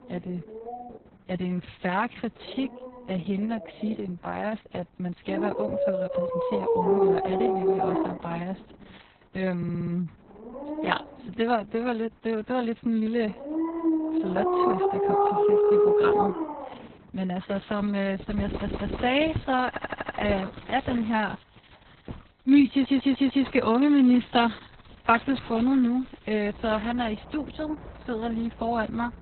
at det er det en færre kritik af hende og sige det er en bias, at man skal være ung for at repræsentere unge eller er det virkelig også der er biased? Øhm, ja, så det var det var lidt det var, det var lidt sådan en lille plot twist der kom til sidst i programmet. Men altså som, øh, som jeg sagde så er, er den her mytiske unge minister faktisk fundet nu, øh, så han er i studiet, sidder lige foran mig